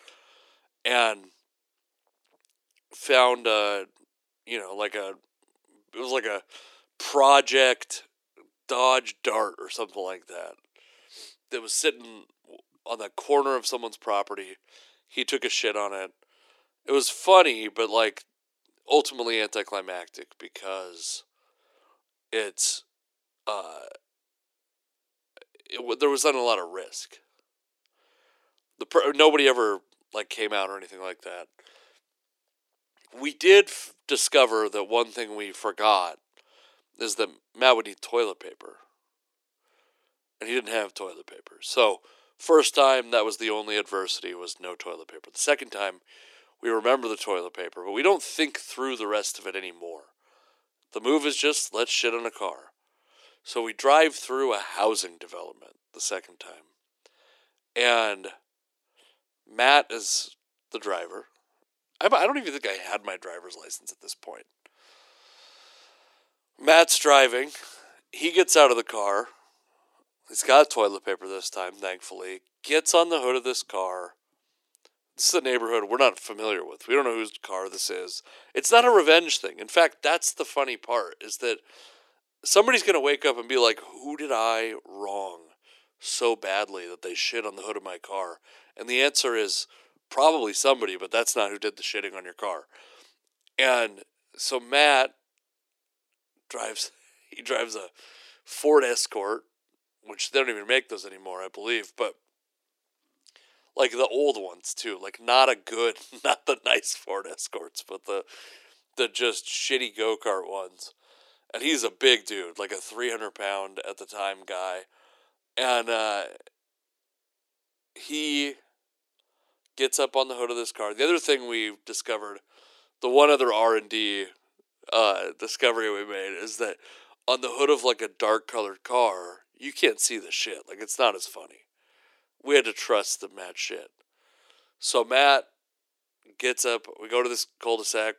and found a, you know, like a, it was like a project Dodge Dart or something like that that was sitting on the corner of someone's property. He took a shit on it. It was funny, but like, ultimately anticlimactic because it's uh it w- there was not a lot of risk. The pr- nobody ever like came out or anything like that. We did f- discover that one thing we forgot is that Matt would need toilet paper, and he didn't have toilet paper. So first time that was the only adversity was no toilet paper. The second time. We remember the toilet paper, but we don't think through the rest of it anymore. The move is just let's shit on a car. So we drive through a housing development the second time. And Matt is the driver. I don't even think I had my driver's license at this point. Matt's driving. He gets out of the car. He's got toilet paper this time, thankfully, gets on the hood of this car this is a neighborhood we're not familiar with. We don't know whose car this is. It's not a revenge thing. In fact, that's the funny part is that somebody's going to wake up and be like, "Who did I wrong so badly that they shit on the hood of my car?" And the answer is probably somebody, but that's not who did the shitting on your car. And so Matt drives he drives a Ford Escort, which they don't even make those anymore, I believe, but like the old ones too. Like not a good not the nice Ford Escorts, but the the just shitty go kart ones. And he's a big dude, like a three hundred pound at the time guy. And uh he gets up on the hood of this car. The other thing we discovered, the one other R and D uh discovery we made is that on the hood of like a dark colored car, you can't see the shit. Like it's not as funny. We had to trust the Matt shit. So Matt gets up. We go to this cul de sac.